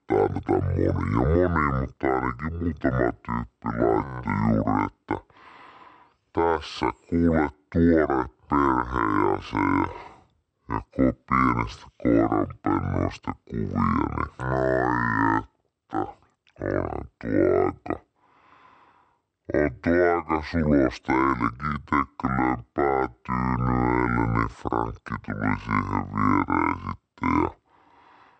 näitä moni ja moni, mutta ainakin muutama tyyppi laittoi mm. juuri, että tässä kuulet tuore perheenjäsen ja, ja koi pienistä koiranpennuista kuvia. Niin Noi, että. Onhan tuo aika, on tuo aika sulosta. Eilenkin itse kyllä niin, eilen, niin Frankki tuli siihen viereen sitten ja